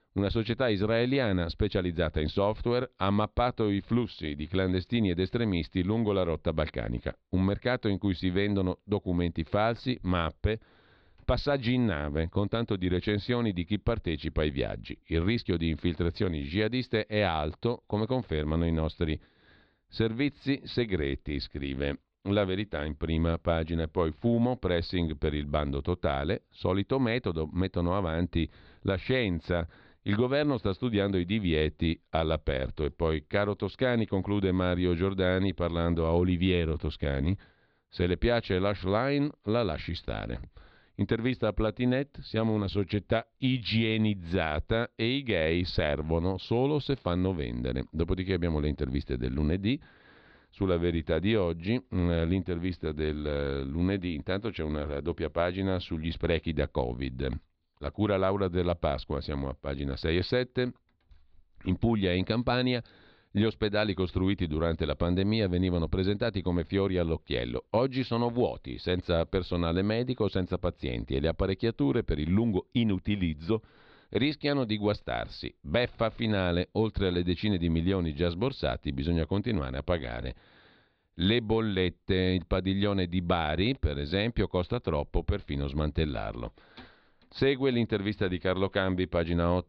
Una società israeliana specializzata in software ha mappato i flussi di clandestini ed estremisti lungo la rotta balcanica. Un mercato in cui si vendono documenti falsi, mappe, passaggi in nave con tanto di recensioni di chi partecipa ai viaggi. Il rischio di infiltrazioni jihadiste è alto, come confermano i nostri servizi segreti, scrive. La verità in prima pagina. Poi fumo, pressing per il bando totale, solito metodo, mettono avanti la scienza. Il governo sta studiando i divieti all'aperto. E poi, caro Toscani, conclude Mario Giordani parlando a Oliviero Toscani: se le piace l'ash line, la lasci stare. Intervista a Platinet: siamo una società igienizzata e i gay servono solo se fanno vendere. Dopodiché, abbiamo le interviste del lunedì. Sulla verità di oggi, l'intervista del lunedì, intanto c'è una doppia pagina sugli sprechi da Covid. La cura Laura della Pasqua, siamo a pagina 6 e 7. In Puglia e in Campania, gli ospedali costruiti durante la pandemia venivano presentati come fiori all'occhiello. Oggi sono vuoti, senza personale medico, senza pazienti e le apparecchiature per il lungo inutilizzo rischiano di guastarsi. Beffa finale, oltre alle decine di milioni già sborsati, bisogna continuare a pagare le bollette il padiglione di Bari, per esempio, costa troppo perfino smantellarlo. Segue l'intervista di Carlo Cambi pagina